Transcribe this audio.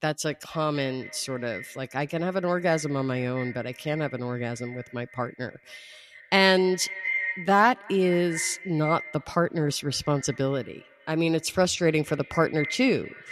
that's a common sort of like i can have an orgasm on my own but i can't have an orgasm with my partner and that is not the partner's responsibility i mean it's frustrating for the partner too